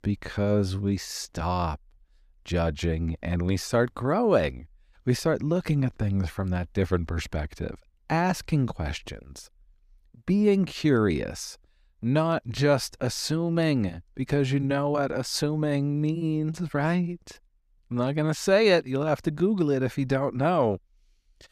because we stop. Judging and we start growing. We start looking at things from that different perspective, asking questions, being curious, not just assuming because you know what assuming means, right? I'm not going to say it. You'll have to Google it if you don't know.